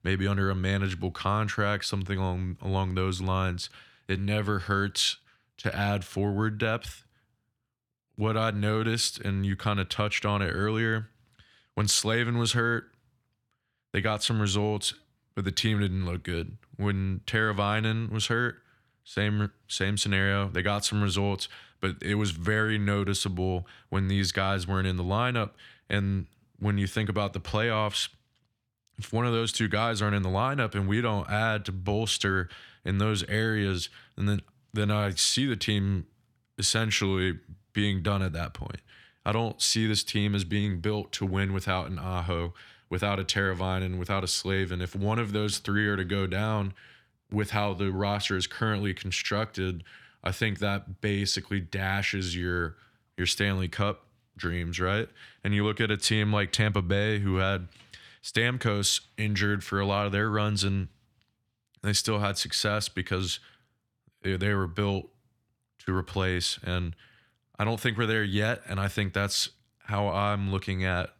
maybe under a manageable contract, something along along those lines. It never hurts to add forward depth. What I noticed, and you kind of touched on it earlier. When Slavin was hurt, they got some results, but the team didn't look good. When Tara Vinan was hurt, same same scenario, they got some results, but it was very noticeable when these guys weren't in the lineup. And when you think about the playoffs, if one of those two guys aren't in the lineup and we don't add to bolster in those areas, and then then I see the team essentially being done at that point i don't see this team as being built to win without an aho without a terravine and without a slave and if one of those three are to go down with how the roster is currently constructed i think that basically dashes your, your stanley cup dreams right and you look at a team like tampa bay who had stamkos injured for a lot of their runs and they still had success because they, they were built to replace and I don't think we're there yet. And I think that's how I'm looking at